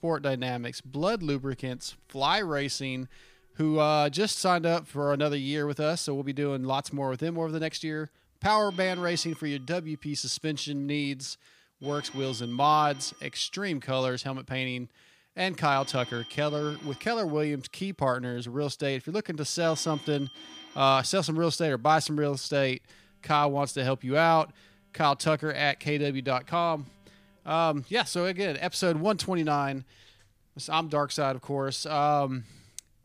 Dynamics, Blood Lubricants, Fly Racing, who uh, just signed up for another year with us. So we'll be doing lots more with them over the next year. Power Band Racing for your WP suspension needs works wheels and mods extreme colors helmet painting and kyle tucker keller with keller williams key partners real estate if you're looking to sell something uh, sell some real estate or buy some real estate kyle wants to help you out kyle tucker at kw.com um, yeah so again episode 129 i'm dark side of course um,